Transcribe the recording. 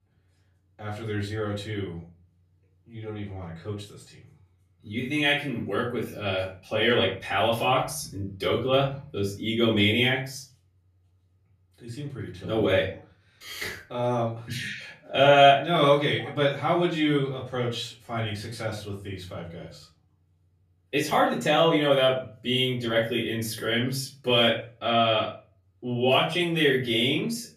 after their zero 2 you don't even want to coach this team. You think I can work with a player like Palafox and Dokla, those egomaniacs? They seem pretty chill. No way. um, uh, no, okay. But how would you approach finding success with these five guys? It's hard to tell, you know, without being directly in scrims, but uh, watching their games,